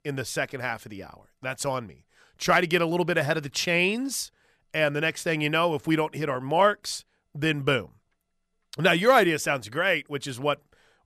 in the second half of the hour that's on me try to get a little bit ahead of the chains and the next thing you know if we don't hit our marks then boom now your idea sounds great which is what